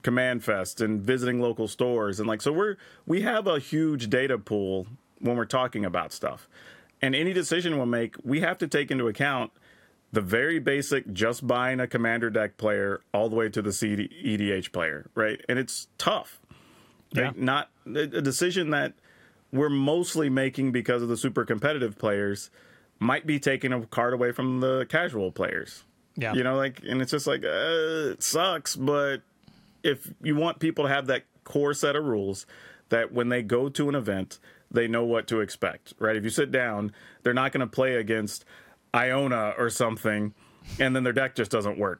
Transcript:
command Fest and visiting local stores and like so we're we have a huge data pool when we're talking about stuff and any decision we'll make we have to take into account the very basic just buying a commander deck player all the way to the EDH player right and it's tough right? yeah. not a decision that we're mostly making because of the super competitive players might be taking a card away from the casual players yeah you know like and it's just like uh, it sucks but if you want people to have that core set of rules that when they go to an event they know what to expect right if you sit down they're not going to play against iona or something and then their deck just doesn't work